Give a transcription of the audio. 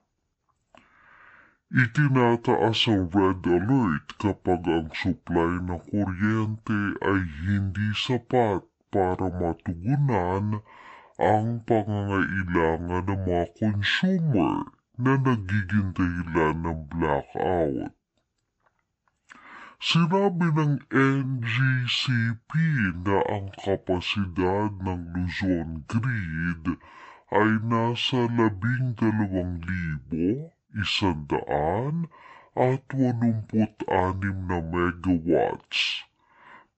Itinataas ang red alert kapag ang supply ng kuryente ay hindi sapat para matugunan ang pangangailangan ng mga consumer na nagiging dahilan ng blackout. Sinabi ng NGCP na ang kapasidad ng Luzon Grid ay nasa 12,100 at 86 na megawatts,